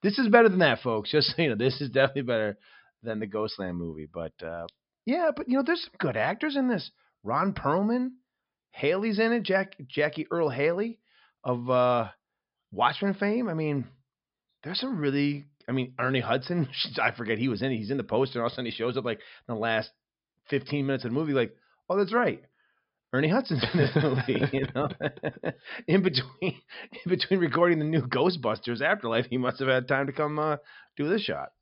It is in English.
This is better than that, folks. Just you know, this is definitely better than the Ghostland movie. But uh, yeah, but you know, there's some good actors in this. Ron Perlman, Haley's in it. Jack, Jackie Earl Haley of uh, Watchmen fame. I mean, there's some really, I mean, Ernie Hudson. I forget he was in it. He's in the poster, and all of a sudden he shows up like in the last 15 minutes of the movie. Like, oh, that's right. Ernie Hudson's in, this movie, you know? in between in between recording the new ghostbusters afterlife he must have had time to come uh, do this shot